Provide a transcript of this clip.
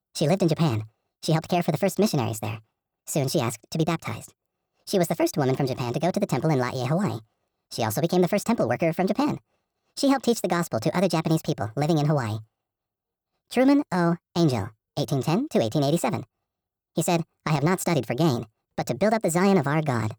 She lived in Japan. She helped care for the first missionaries there. Soon she asked to be baptized. She was the first woman from Japan to go to the temple in Laie, Hawaii. She also became the first temple worker from Japan. She helped teach the gospel to other Japanese people living in Hawaii. Truman O Angel, 1810 to 1887. He said, "I have not studied for gain, but to build up the Zion of our God."